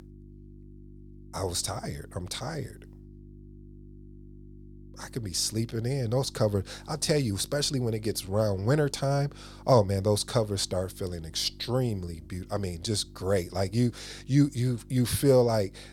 I was tired. I'm tired. I could be sleeping in those covers I'll tell you especially when it gets around winter time oh man those covers start feeling extremely beautiful I mean just great like you you you you feel like